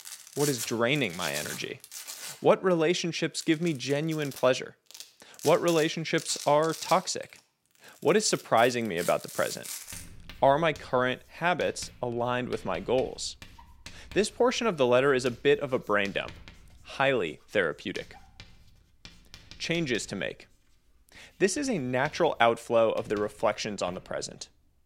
What is draining my energy? What relationships give me genuine pleasure? What relationships are toxic? What is surprising me about the present? Are my current habits aligned with my goals? This portion of the letter is a bit of a brain dump, highly therapeutic. Changes to make. This is a natural outflow of the reflections on the present.